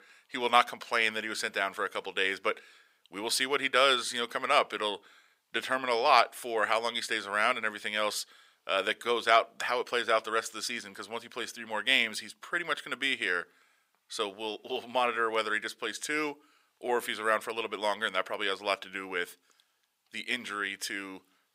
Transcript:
he will not complain that he was sent down for a couple days, but we will see what he does, you know, coming up. It'll determine a lot for how long he stays around and everything else uh, that goes out, how it plays out the rest of the season. Because once he plays three more games, he's pretty much going to be here. So we'll we'll monitor whether he just plays two, or if he's around for a little bit longer, and that probably has a lot to do with the injury to